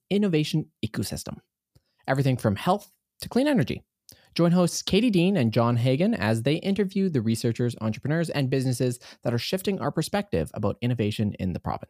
innovation ecosystem. Everything from health to clean energy. Join hosts Katie Dean and John Hagen as they interview the researchers, entrepreneurs, and businesses that are shifting our perspective about innovation in the